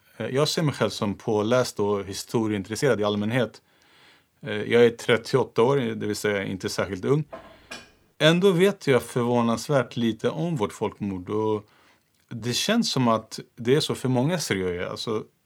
jag ser mig själv som påläst och historieintresserad i allmänhet. Jag är 38 år, det vill säga inte särskilt ung. Ändå vet jag förvånansvärt lite om vårt folkmord. Och det känns som att det är så för många serier, alltså